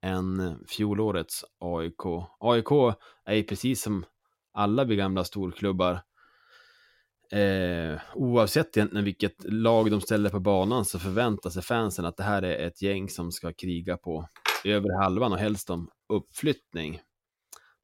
än fjolårets AIK. AIK är ju precis som alla vi storklubbar. Eh, oavsett vilket lag de ställer på banan så förväntar sig fansen att det här är ett gäng som ska kriga på över halvan och helst om uppflyttning.